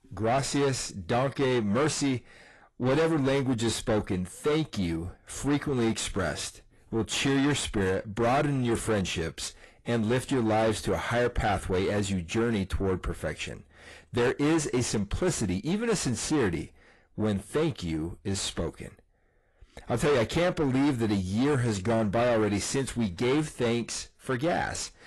Gracias, danke, mercy, whatever language is spoken, thank you, frequently expressed, will cheer your spirit, broaden your friendships, and lift your lives to a higher pathway as you journey toward perfection. There is a simplicity, even a sincerity, when thank you is spoken. I'll tell you, I can't believe that a year has gone by already since we gave thanks for gas.